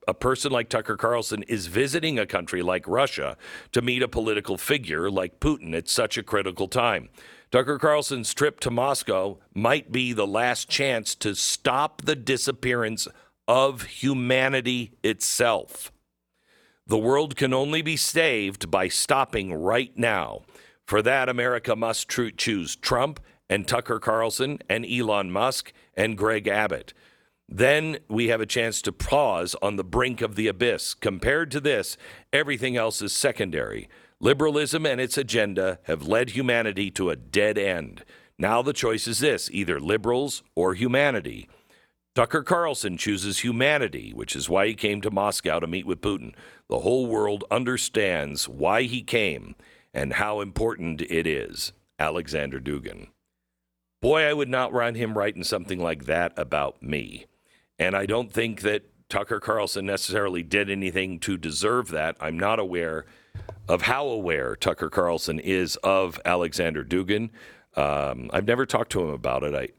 a person like tucker carlson is visiting a country like russia to meet a political figure like putin at such a critical time Tucker Carlson's trip to Moscow might be the last chance to stop the disappearance of humanity itself. The world can only be saved by stopping right now. For that, America must choose Trump and Tucker Carlson and Elon Musk and Greg Abbott. Then we have a chance to pause on the brink of the abyss. Compared to this, everything else is secondary. Liberalism and its agenda have led humanity to a dead end. Now the choice is this either liberals or humanity. Tucker Carlson chooses humanity, which is why he came to Moscow to meet with Putin. The whole world understands why he came and how important it is. Alexander Dugan. Boy, I would not run him writing something like that about me. And I don't think that Tucker Carlson necessarily did anything to deserve that. I'm not aware. Of how aware Tucker Carlson is of Alexander Dugan. Um, I've never talked to him about it. I,